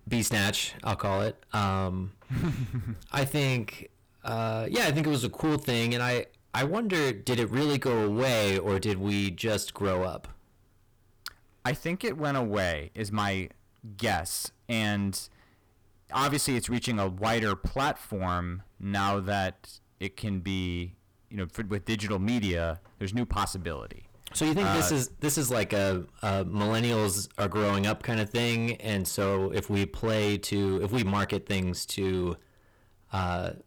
B snatch, I'll call it. Um, I think, uh, yeah, I think it was a cool thing. And I, I wonder did it really go away or did we just grow up? I think it went away, is my guess. And obviously, it's reaching a wider platform now that it can be, you know, for, with digital media, there's new possibility. So you think uh, this is this is like a, a millennials are growing up kind of thing, and so if we play to if we market things to, uh,